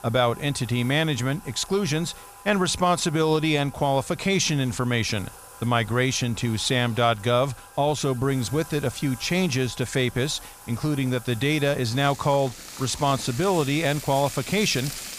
about entity management, exclusions, and responsibility and qualification information. The migration to SAM.gov also brings with it a few changes to FAPIS, including that the data is now called Responsibility and Qualification,